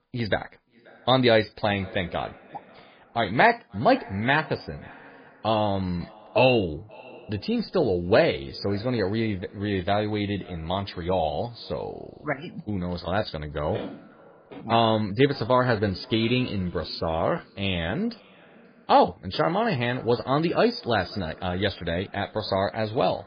He's back. On the ice playing, thank God. All right, Mac Mike Matheson. Um, oh, the team's still away, so he's going to get re evaluated in Montreal. So, right. who knows how that's going to go? Yeah. Um, David Savard has been skating in Brassard, and oh, and Sean Monahan was on the ice last night, uh yesterday at Brassard as well.